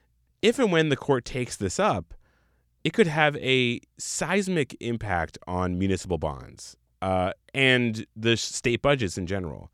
If and when the court takes this up, it could have a seismic impact on municipal bonds uh, and the state budgets in general.